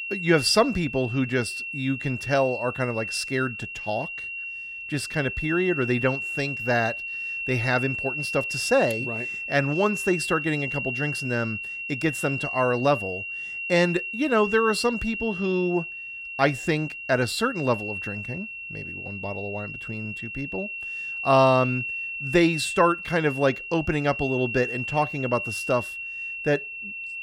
you have some people who just you can tell are kind of like scared to talk, just kind of period, or they don't think that. They have important stuff to say. Right. And once they start getting a couple drinks in them, it gets them to our level. And, you know, there are some people who I think, at a certain level of drinking, maybe one bottle of wine between two people, um, they start kind of like opening up a little bit and talking about the stuff that